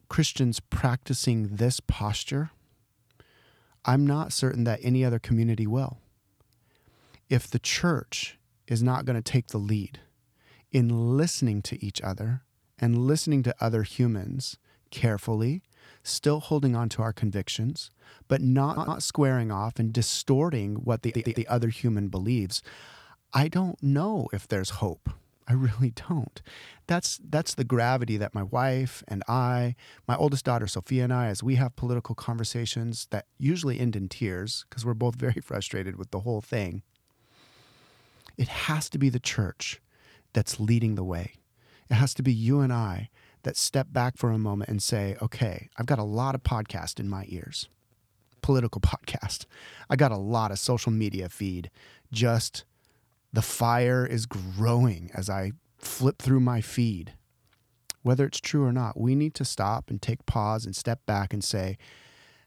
Christians practicing this posture, I'm not certain that any other community will. If the church is not gonna take the lead in listening to each other and listening to other humans carefully, Still holding on to our convictions, but not squaring off and distorting what the other human believes. I don't know if there's hope. I really don't. That's, that's the gravity that my wife and I, my oldest daughter Sophia, and I, as we have political conversations that usually end in tears because we're both very frustrated with the whole thing. It has to be the church that's leading the way, it has to be you and I that step back for a moment and say okay i've got a lot of podcast in my ears political podcast i got a lot of social media feed just the fire is growing as i flip through my feed. whether it's true or not we need to stop and take pause and step back and say